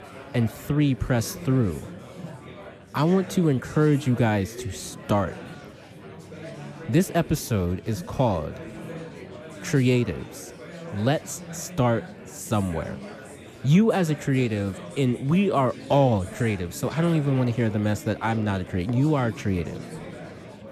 and three, press through. I want to encourage you guys to start. This episode is called Creatives. Let's start somewhere. You as a creative and we are all creative. So I don't even want to hear the mess that I'm not a creative. You are creative.